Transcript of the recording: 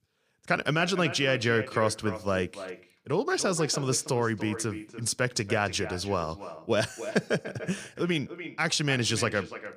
kind of imagine like gi joe crossed with like it almost has like some of the story beats of Inspector Gadget as well. Where, I mean, Action Man is just like a